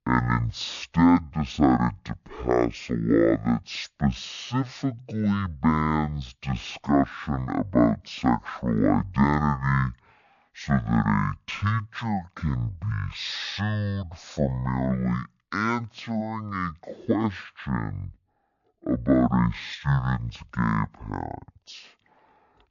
And instead decided to pass a law that specifically bans discussion about sexual identity so that a teacher can be sued for merely answering a question about a student's gay parents.